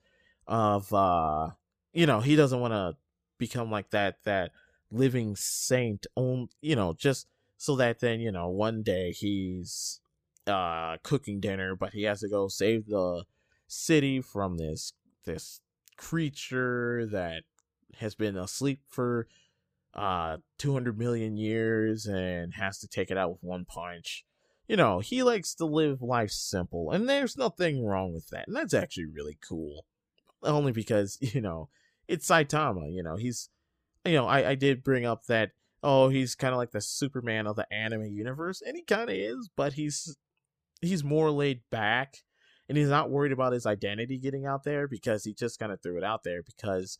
of, uh, you know, he doesn't want to become like that, that living saint, only, you know, just so that then, you know, one day he's, uh, cooking dinner, but he has to go save the city from this, this creature that has been asleep for. Uh, 200 million years, and has to take it out with one punch. You know, he likes to live life simple, and there's nothing wrong with that. And that's actually really cool, only because you know it's Saitama. You know, he's you know I I did bring up that oh he's kind of like the Superman of the anime universe, and he kind of is, but he's he's more laid back, and he's not worried about his identity getting out there because he just kind of threw it out there because